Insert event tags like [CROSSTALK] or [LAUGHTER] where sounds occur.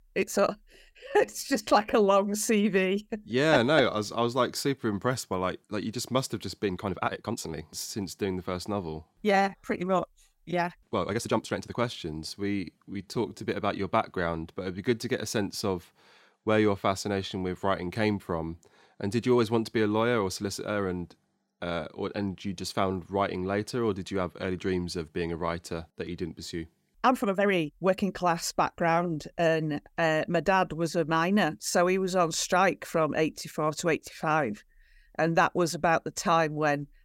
it's a it's just like a long CV. [LAUGHS] yeah no I was, I was like super impressed by like like you just must have just been kind of at it constantly since doing the first novel. Yeah pretty much yeah. Well I guess to jump straight into the questions we we talked a bit about your background but it'd be good to get a sense of where your fascination with writing came from and did you always want to be a lawyer or solicitor and Uh, And you just found writing later, or did you have early dreams of being a writer that you didn't pursue? I'm from a very working class background, and uh, my dad was a minor, so he was on strike from 84 to 85. And that was about the time when